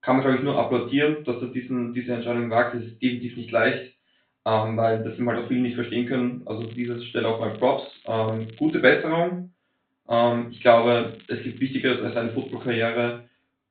kann man, glaube ich, nur applaudieren, dass er diesen, diese Entscheidung wagt. Das ist definitiv nicht leicht. Ähm, weil das dem halt auch viele nicht verstehen können. Also an dieser Stelle auch mal Props. Ähm, gute Besserung. Ähm, ich glaube, es gibt Wichtigeres als eine Footballkarriere.